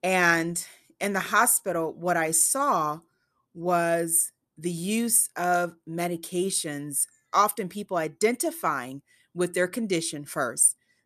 And in the hospital, what I saw was the use of medications. Often, people identifying with their condition first.